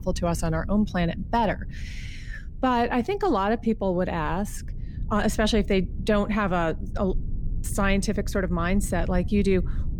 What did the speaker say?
to us on our own planet better. But I think a lot of people would ask, uh, especially if they don't have a, a scientific sort of mindset like you do.